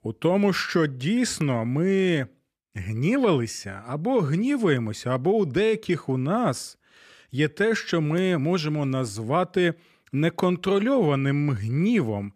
У тому, що дійсно ми гнівалися, або гнівуємося, або у деяких у нас є те, що ми можемо назвати неконтрольованим гнівом